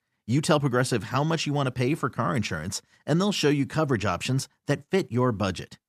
You tell Progressive how much you want to pay for car insurance, and they'll show you coverage options that fit your budget.